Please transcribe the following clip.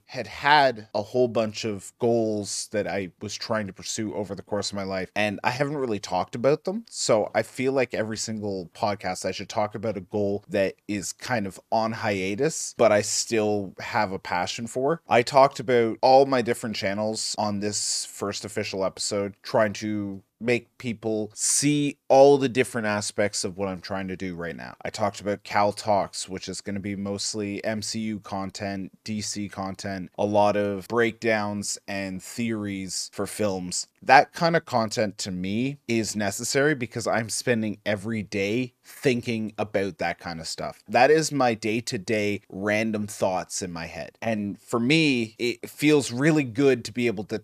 had had a whole bunch of goals that I was trying to pursue over the course of my life. And I haven't really talked about them. So I feel like every single podcast I should talk about a goal that is kind of on hiatus, but I still have a passion for. I talked about all my different channels on this first official episode trying to. Make people see all the different aspects of what I'm trying to do right now. I talked about Cal Talks, which is going to be mostly MCU content, DC content, a lot of breakdowns and theories for films. That kind of content to me is necessary because I'm spending every day. Thinking about that kind of stuff. That is my day to day random thoughts in my head. And for me, it feels really good to be able to